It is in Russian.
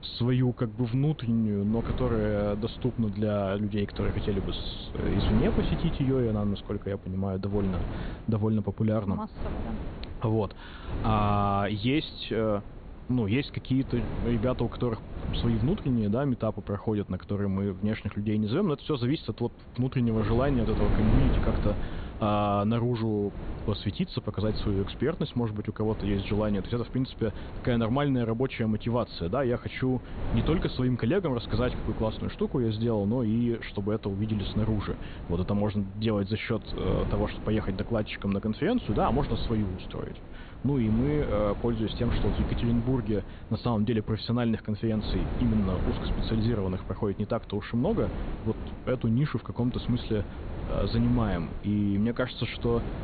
свою как бы внутреннюю, но которая доступна для людей, которые хотели бы с- извне посетить ее, и она, насколько я понимаю, довольно, довольно популярна. Массовая, да. Вот. А, есть, ну, есть какие-то ребята, у которых там, свои внутренние да, метапы проходят, на которые мы внешних людей не зовем, но это все зависит от вот внутреннего желания вот этого комьюнити как-то а, наружу посвятиться, показать свою экспертность. Может быть, у кого-то есть желание. То есть это, в принципе, такая нормальная рабочая мотивация. Да, я хочу не только своим коллегам рассказать, какую классную штуку я сделал, но и чтобы это увидели снаружи. Вот это можно делать за счет того, что поехать докладчиком на конференцию. Да, а можно свою устроить. Ну и мы, пользуясь тем, что вот в Екатеринбурге на самом деле профессиональных конференций именно узкоспециализированных проходит не так-то уж и много, вот эту нишу в каком-то смысле занимаем. И мне кажется, что